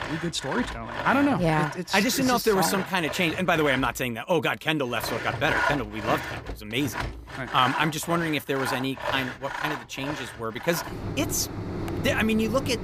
do good storytelling i don't yeah. know yeah. It's, it's, i just it's didn't just know if there solid. was some kind of change and by the way i'm not saying that oh god kendall left so it got better kendall we right. loved kendall He was amazing right. um, i'm just wondering if there was any kind what kind of the changes were because it's they, i mean you look at